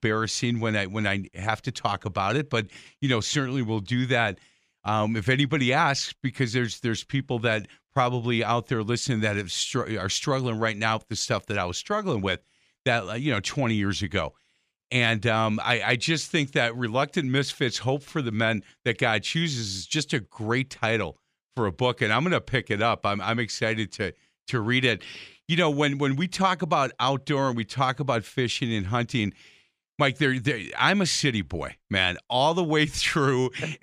when I when I have to talk about it. But you know, certainly we'll do that um, if anybody asks, because there's there's people that probably out there listening that have str- are struggling right now with the stuff that I was struggling with that you know 20 years ago and um I, I just think that reluctant misfits hope for the men that god chooses is just a great title for a book and i'm going to pick it up I'm, I'm excited to to read it you know when when we talk about outdoor and we talk about fishing and hunting mike there i'm a city boy man all the way through